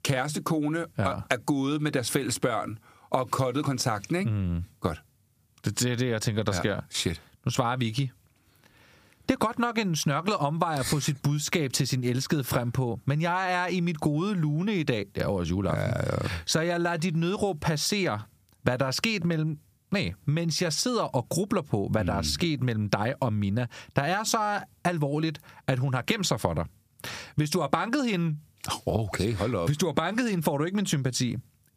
kærestekone kone ja. er, gået med deres fælles børn og kottet kontakten, ikke? Mm. Godt. Det, det, er det, jeg tænker, der ja. sker. Shit. Nu svarer Vicky. Det er godt nok en snørklet omvej at få sit budskab til sin elskede frem på, men jeg er i mit gode lune i dag. Det er også Så jeg lader dit nødråb passere. Hvad der er sket mellem men mens jeg sidder og grubler på, hvad der hmm. er sket mellem dig og Mina, der er så alvorligt, at hun har gemt sig for dig. Hvis du har banket hende... Oh, okay. Hvis du har banket hende, får du ikke min sympati,